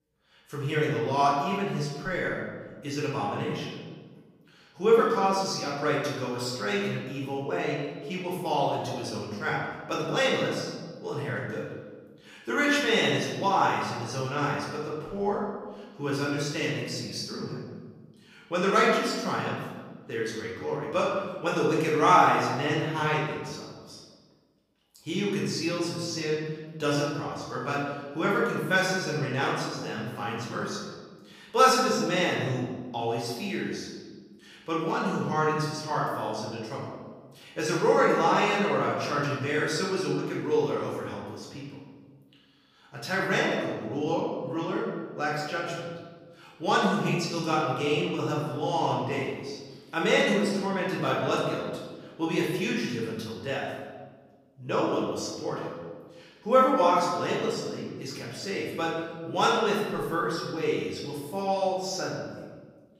from hearing the law, even his prayer, is an abomination. Whoever causes the upright to go astray in an evil way, he will fall into his own trap, but the blameless will inherit good. The rich man is wise in his own eyes, but the poor who has understanding sees through him. When the righteous triumph, there is great glory, but when the wicked rise, men hide themselves. He who conceals his sin doesn't prosper, but whoever confesses and renounces them finds mercy. Blessed is the man who always fears. But one who hardens his heart falls into trouble. As a roaring lion or a charging bear, so is a wicked ruler over helpless people. A tyrannical ruler lacks judgment. One who hates ill gotten gain will have long days. A man who is tormented by blood guilt will be a fugitive until death. No one will support him. Whoever walks blamelessly is kept safe, but one with perverse ways will fall suddenly.